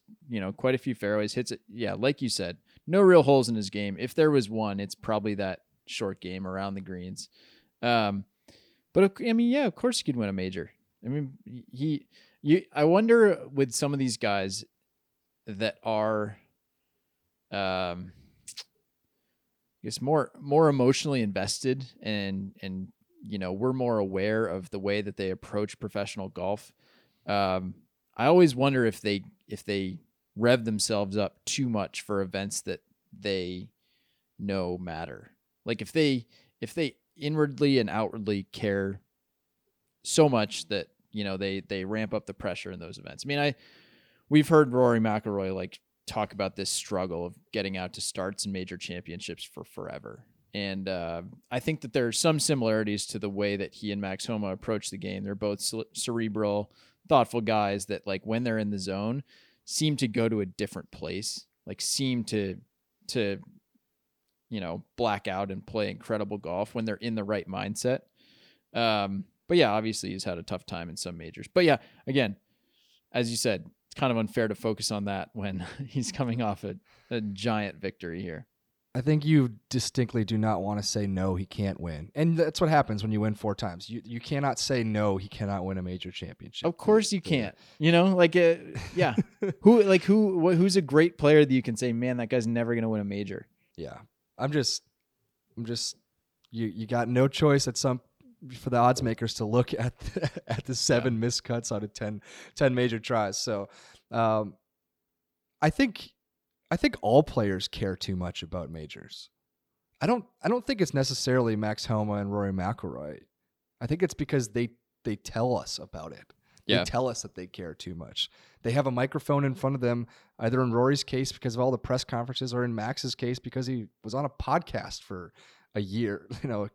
you know quite a few fairways hits it yeah like you said no real holes in his game if there was one it's probably that short game around the greens um, but i mean yeah of course he could win a major i mean he you i wonder with some of these guys that are um, I guess more more emotionally invested, and and you know we're more aware of the way that they approach professional golf. Um, I always wonder if they if they rev themselves up too much for events that they know matter. Like if they if they inwardly and outwardly care so much that you know they they ramp up the pressure in those events. I mean, I we've heard Rory McIlroy like. Talk about this struggle of getting out to starts and major championships for forever, and uh, I think that there are some similarities to the way that he and Max Homa approach the game. They're both c- cerebral, thoughtful guys that, like, when they're in the zone, seem to go to a different place. Like, seem to to you know black out and play incredible golf when they're in the right mindset. Um, but yeah, obviously, he's had a tough time in some majors. But yeah, again, as you said kind of unfair to focus on that when he's coming off a, a giant victory here i think you distinctly do not want to say no he can't win and that's what happens when you win four times you, you cannot say no he cannot win a major championship of course to, you to, can't that. you know like uh, yeah who like who wh- who's a great player that you can say man that guy's never gonna win a major yeah i'm just i'm just you you got no choice at some for the odds makers to look at the, at the seven yeah. miscuts out of 10, 10 major tries, so um, I think I think all players care too much about majors. I don't I don't think it's necessarily Max Helma and Rory McIlroy. I think it's because they they tell us about it. Yeah. They tell us that they care too much. They have a microphone in front of them, either in Rory's case because of all the press conferences, or in Max's case because he was on a podcast for a year. You know